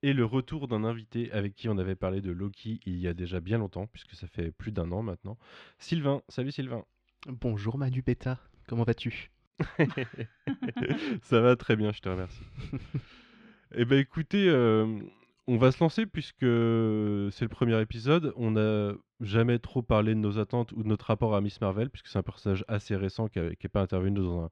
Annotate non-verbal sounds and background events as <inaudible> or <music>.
Et le retour d'un invité avec qui on avait parlé de Loki il y a déjà bien longtemps, puisque ça fait plus d'un an maintenant. Sylvain, salut Sylvain. Bonjour Manu Beta, comment vas-tu <laughs> Ça va très bien, je te remercie. <laughs> eh bien écoutez, euh, on va se lancer puisque c'est le premier épisode. On n'a jamais trop parlé de nos attentes ou de notre rapport à Miss Marvel, puisque c'est un personnage assez récent qui n'est pas intervenu dans un,